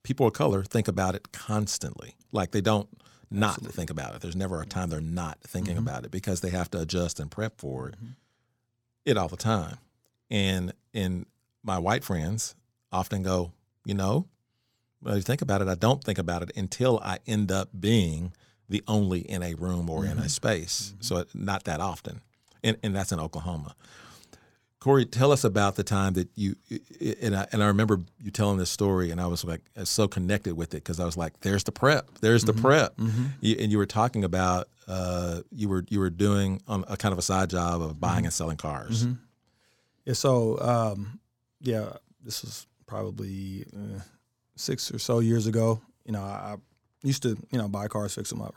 people of color think about it constantly, like they don't. Not Absolutely. to think about it. There's never a time they're not thinking mm-hmm. about it because they have to adjust and prep for it, mm-hmm. it all the time. Mm-hmm. And and my white friends often go, you know, well, you think about it. I don't think about it until I end up being the only in a room or mm-hmm. in a space. Mm-hmm. So it, not that often. And and that's in Oklahoma. Corey, tell us about the time that you and I. And I remember you telling this story, and I was like I was so connected with it because I was like, "There's the prep. There's mm-hmm. the prep." Mm-hmm. You, and you were talking about uh, you were you were doing a kind of a side job of buying mm-hmm. and selling cars. Mm-hmm. Yeah. So um, yeah, this was probably uh, six or so years ago. You know, I used to you know buy cars, fix them up,